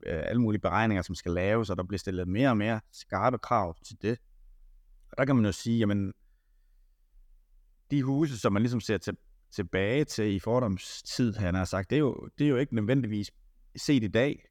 alle mulige beregninger, som skal laves, og der bliver stillet mere og mere skarpe krav til det. Og der kan man jo sige, jamen, de huse, som man ligesom ser tilbage til i fordomstid, han har sagt, det er jo, det er jo ikke nødvendigvis set i dag,